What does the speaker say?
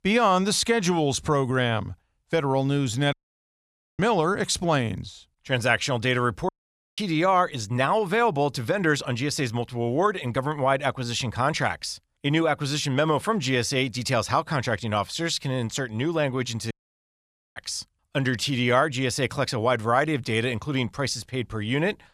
beyond the schedules program. Federal News Network's Miller explains. Transactional data reporting, TDR, is now available to vendors on GSA's multiple award and government wide acquisition contracts. A new acquisition memo from GSA details how contracting officers can insert new language into contracts. Under TDR, GSA collects a wide variety of data, including prices paid per unit.